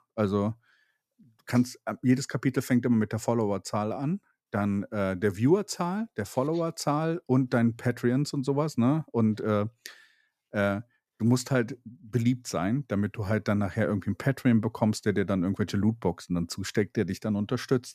Also, kannst, jedes Kapitel fängt immer mit der Followerzahl an, dann äh, der Viewerzahl, der Followerzahl und deinen Patreons und sowas, ne? Und äh, äh, du musst halt beliebt sein, damit du halt dann nachher irgendwie einen Patreon bekommst, der dir dann irgendwelche Lootboxen dann zusteckt, der dich dann